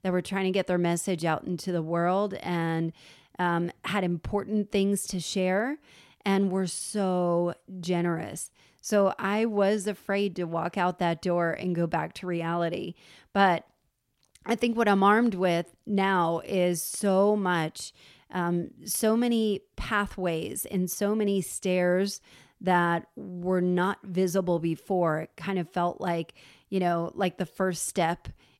were trying to get their message out into the world and um, had important things to share and were so generous. So I was afraid to walk out that door and go back to reality. But I think what I'm armed with now is so much, um, so many pathways and so many stairs. That were not visible before. It kind of felt like, you know, like the first step